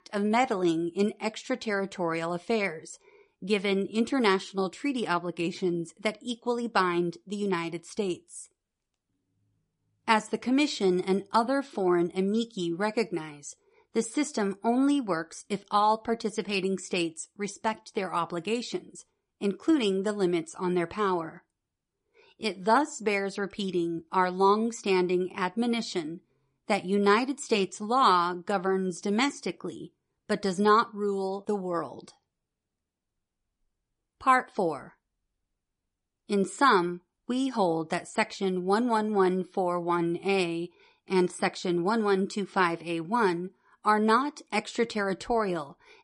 of meddling in extraterritorial affairs, given international treaty obligations that equally bind the United States. As the Commission and other foreign amici recognize, the system only works if all participating states respect their obligations, including the limits on their power. It thus bears repeating our long standing admonition that United States law governs domestically but does not rule the world. Part 4 In sum, we hold that Section 11141A and Section 1125A1 are not extraterritorial,